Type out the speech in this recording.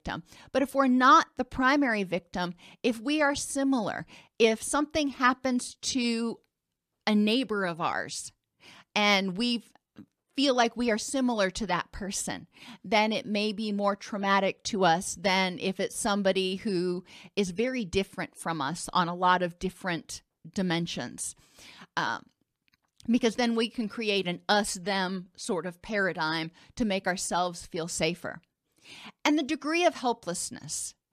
But if we're not the primary victim, if we are similar, if something happens to a neighbor of ours, and we feel like we are similar to that person, then it may be more traumatic to us than if it's somebody who is very different from us on a lot of different dimensions. Um, because then we can create an us them sort of paradigm to make ourselves feel safer. And the degree of helplessness.